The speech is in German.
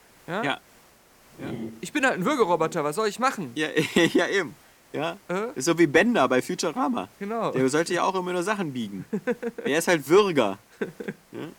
Ja? Ja. ja, ich bin halt ein Würgeroboter. Was soll ich machen? Ja, ja eben. Ja. Äh? Ist so wie Bender bei Futurama. Genau. Er sollte ja auch immer nur Sachen biegen. er ist halt Würger. ja.